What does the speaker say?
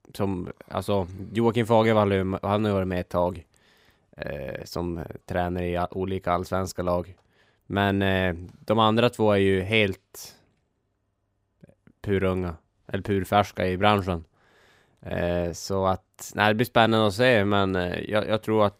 som, alltså Joakim Fagervall, han har ju med ett tag, eh, som tränare i olika allsvenska lag. Men eh, de andra två är ju helt purunga, eller purfärska i branschen. Eh, så att, nej det blir spännande att se. Men eh, jag, jag tror att